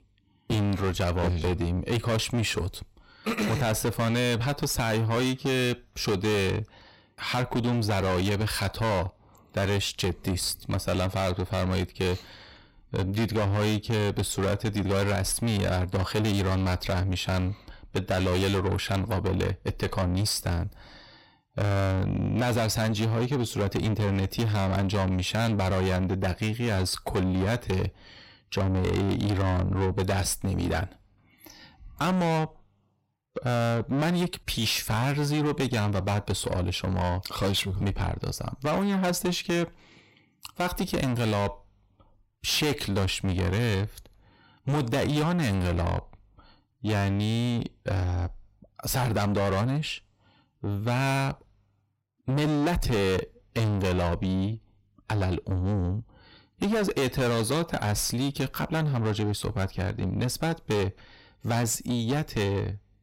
این رو جواب بهم. بدیم ای کاش میشد متاسفانه حتی سعی هایی که شده هر کدوم ذرایب به خطا درش جدی است مثلا فرض بفرمایید که دیدگاه هایی که به صورت دیدگاه رسمی در داخل ایران مطرح میشن به دلایل روشن قابل اتکا نیستند نظرسنجی هایی که به صورت اینترنتی هم انجام میشن برایند دقیقی از کلیت جامعه ایران رو به دست نمیدن اما من یک پیشفرزی رو بگم و بعد به سوال شما میپردازم و اون این هستش که وقتی که انقلاب شکل داشت میگرفت مدعیان انقلاب یعنی سردمدارانش و ملت انقلابی علال عموم یکی از اعتراضات اصلی که قبلا هم راجع صحبت کردیم نسبت به وضعیت